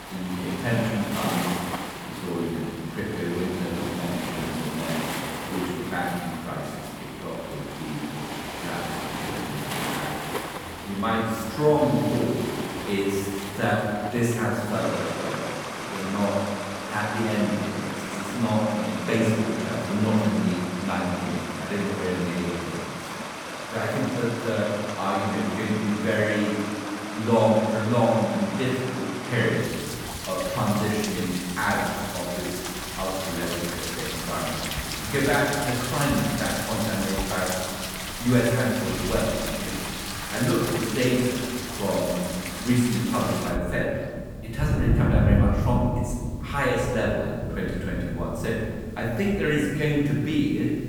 the UK pension funds we saw you know the crypto winter that we've mentioned and then the regional banking crisis kicked off with the collapse of silicon valley bank you know my strong thought is that this has further to go that we're not at the end of the process, it's not you know in baseball terms we're not in the ninth innings. I don't think we're in the eighth innings. I think that the are uh, you know going to be very long, prolonged, and difficult period of transitioning out of this ultra low interest rate environment. And go back just finally to that point I made about U.S. household wealth. You know, I looked at the data from recently published by the Fed. It hasn't really come down very much from its highest level in 2021. So I think there is going to be